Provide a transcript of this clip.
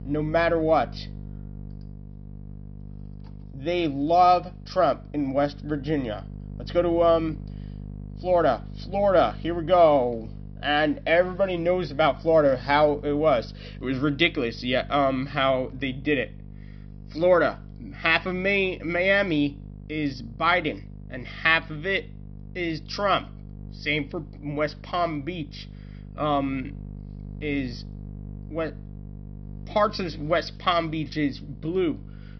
No matter what they love trump in west virginia let's go to um, florida florida here we go and everybody knows about florida how it was it was ridiculous yeah um how they did it florida half of May- miami is biden and half of it is trump same for west palm beach um is what we- parts of west palm beach is blue